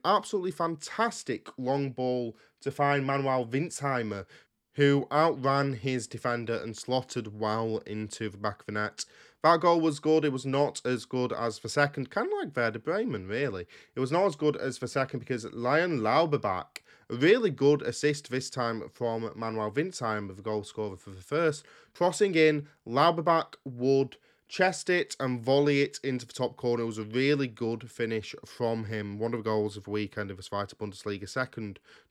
absolutely fantastic long ball to find Manuel Vintheimer. Who outran his defender and slotted well into the back of the net? That goal was good. It was not as good as the second. Kind of like Verda Bremen, really. It was not as good as the second because Lion Lauberbach, a really good assist this time from Manuel Vintheim, the goal scorer for the first, crossing in. Lauberbach would. Chest it and volley it into the top corner it was a really good finish from him. One of the goals of the weekend of the Spider Bundesliga second